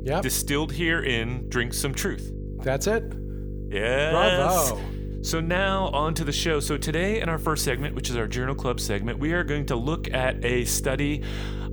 yep. Distilled Herein, Drink Some Truth. That's it. Yeah. Bravo so now on to the show so today in our first segment which is our journal club segment we are going to look at a study